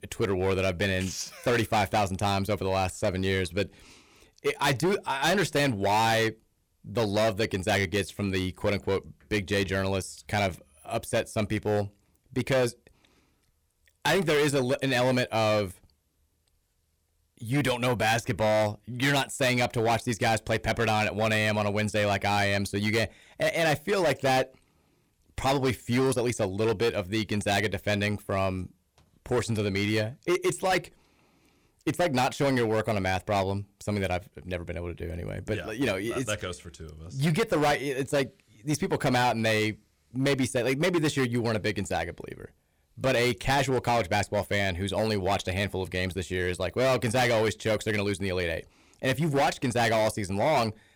a Twitter war that I've been in thirty five thousand times over the last seven years. But it, I do I understand why the love that Gonzaga gets from the quote unquote big J journalists kind of upsets some people because. I think there is a, an element of you don't know basketball. You're not staying up to watch these guys play Pepperdine at 1 a.m. on a Wednesday like I am. So you get, and, and I feel like that probably fuels at least a little bit of the Gonzaga defending from portions of the media. It, it's like it's like not showing your work on a math problem. Something that I've never been able to do anyway. But yeah, you know, that, it's, that goes for two of us. You get the right. It's like these people come out and they maybe say, like maybe this year you weren't a big Gonzaga believer but a casual college basketball fan who's only watched a handful of games this year is like, "Well, Gonzaga always chokes, they're going to lose in the Elite 8." And if you've watched Gonzaga all season long,